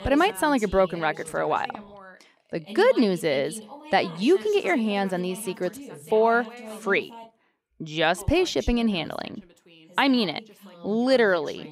but it might sound like a broken record for a while. The good news is that you can get your hands on these secrets for free. Just pay shipping and handling. I mean it literally